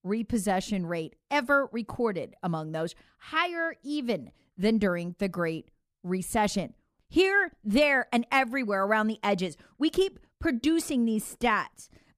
repossession rate ever recorded among those higher even than during the great recession. Here, there and everywhere around the edges. We keep Producing these stats